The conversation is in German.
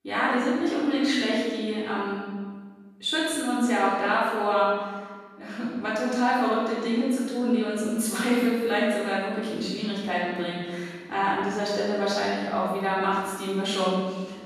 ja, die sind nicht unbedingt schlecht. Die ähm, schützen uns ja auch davor war total verrückte Dinge zu tun, die uns im Zweifel vielleicht sogar wirklich in Schwierigkeiten bringen. Äh, an dieser Stelle wahrscheinlich auch wieder macht's die Mischung,